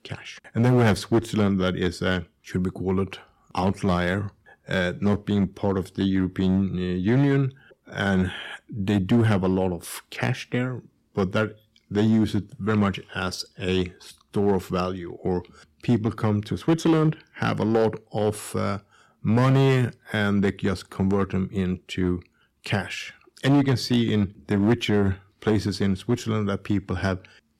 cash. And then we have Switzerland, that is uh, should be called it. Outlier, uh, not being part of the European Union, and they do have a lot of cash there, but that they use it very much as a store of value. Or people come to Switzerland, have a lot of uh, money, and they just convert them into cash. And you can see in the richer places in Switzerland that people have